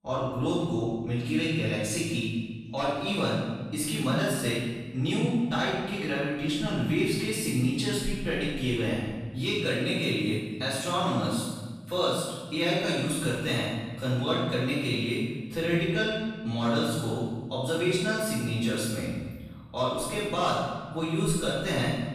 और ग्रोथ को मिल्की वे गैलेक्सी की और इवन इसकी मदद से न्यू टाइप के ग्रेविटेशनल वेव्स के सिग्नेचर्स भी प्रेडिक्ट किए गए हैं ये करने के लिए एस्ट्रॉनर्स फर्स्ट एआई का यूज़ करते हैं कन्वर्ट करने के लिए थेरेटिकल मॉडल्स को ऑब्जर्वेशनल सिग्नेचर्स में और उसके बाद वो यूज़ करते हैं